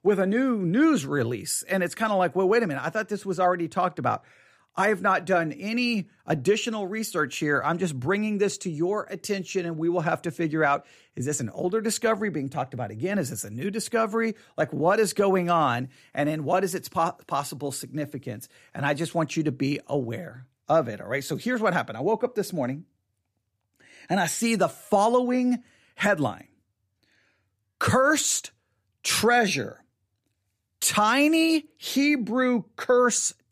with a new news release. And it's kind of like, well, wait a minute, I thought this was already talked about. I have not done any additional research here. I'm just bringing this to your attention, and we will have to figure out is this an older discovery being talked about again? Is this a new discovery? Like, what is going on? And then, what is its po- possible significance? And I just want you to be aware of it. All right. So, here's what happened. I woke up this morning and I see the following headline Cursed treasure, tiny Hebrew curse